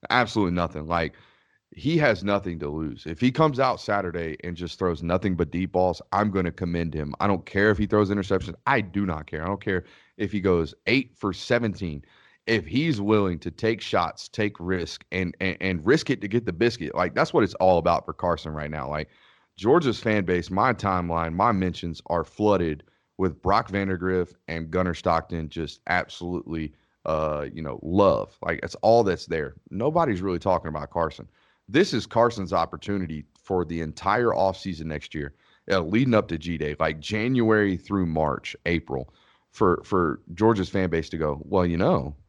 Absolutely nothing. Like he has nothing to lose. If he comes out Saturday and just throws nothing but deep balls, I'm going to commend him. I don't care if he throws interceptions. I do not care. I don't care if he goes 8 for 17. If he's willing to take shots, take risk and and, and risk it to get the biscuit. Like that's what it's all about for Carson right now. Like Georgia's fan base, my timeline, my mentions are flooded with Brock Vandergriff and Gunnar Stockton just absolutely uh, you know, love. Like that's all that's there. Nobody's really talking about Carson. This is Carson's opportunity for the entire offseason next year, you know, leading up to G day like January through March, April, for for Georgia's fan base to go, well, you know.